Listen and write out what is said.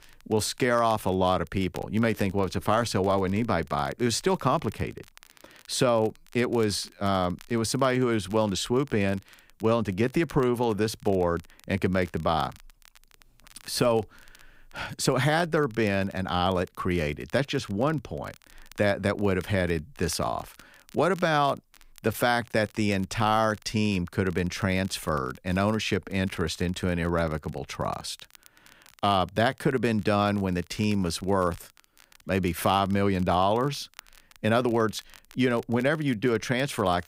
will scare off a lot of people. You may think, well, it's a fire sale, why wouldn't anybody buy it? It was still complicated. So it was um, it was somebody who was willing to swoop in, willing to get the approval of this board, and could make the buy. So so had there been an islet created, that's just one point that that would have headed this off. What about the fact that the entire team could have been transferred an ownership interest into an irrevocable trust? Uh, that could have been done when the team was worth maybe $5 million. In other words, you know, whenever you do a transfer like